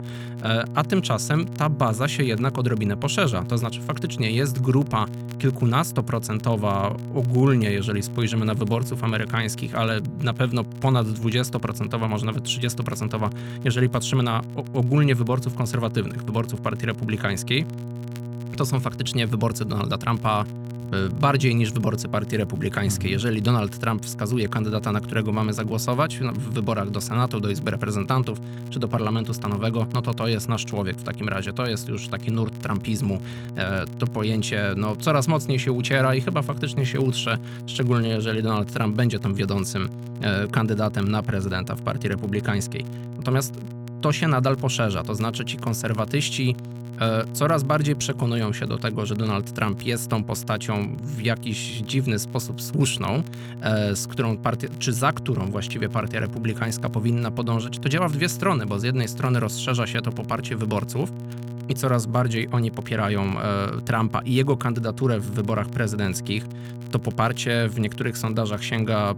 A tymczasem ta baza się jednak odrobinę poszerza. To znaczy, faktycznie jest grupa kilkunastoprocentowa ogólnie, jeżeli spojrzymy na wyborców amerykańskich, ale na pewno ponad 20%, może nawet 30%, jeżeli patrzymy na ogólnie wyborców konserwatywnych, wyborców Partii Republikańskiej, to są faktycznie wyborcy Donalda Trumpa. Bardziej niż wyborcy partii republikańskiej. Jeżeli Donald Trump wskazuje kandydata, na którego mamy zagłosować w wyborach do Senatu, do Izby Reprezentantów czy do parlamentu stanowego, no to to jest nasz człowiek w takim razie. To jest już taki nurt Trumpizmu. To pojęcie no, coraz mocniej się uciera i chyba faktycznie się utrze, szczególnie jeżeli Donald Trump będzie tam wiodącym kandydatem na prezydenta w partii republikańskiej. Natomiast to się nadal poszerza. To znaczy ci konserwatyści coraz bardziej przekonują się do tego, że Donald Trump jest tą postacią w jakiś dziwny sposób słuszną, z którą partia, czy za którą właściwie partia republikańska powinna podążać. To działa w dwie strony, bo z jednej strony rozszerza się to poparcie wyborców. I coraz bardziej oni popierają Trumpa i jego kandydaturę w wyborach prezydenckich. To poparcie w niektórych sondażach sięga